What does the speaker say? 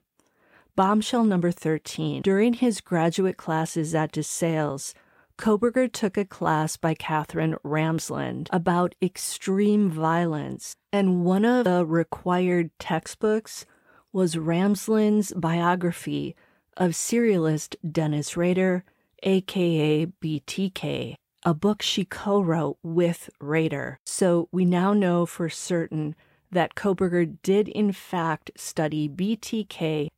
Bombshell number 13. During his graduate classes at DeSales, Koberger took a class by Katherine Ramsland about extreme violence. And one of the required textbooks was Ramsland's biography of serialist Dennis Rader, aka BTK, a book she co wrote with Rader. So we now know for certain that Koberger did, in fact, study BTK.